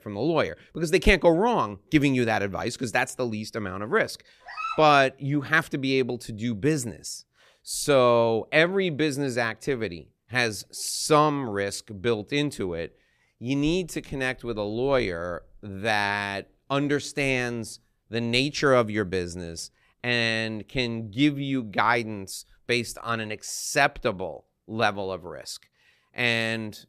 from the lawyer because they can't go wrong giving you that advice because that's the least amount of risk but you have to be able to do business so every business activity has some risk built into it you need to connect with a lawyer that understands the nature of your business and can give you guidance based on an acceptable level of risk and